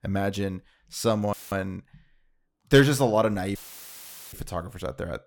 imagine someone. There's just a lot of naive photographers out there.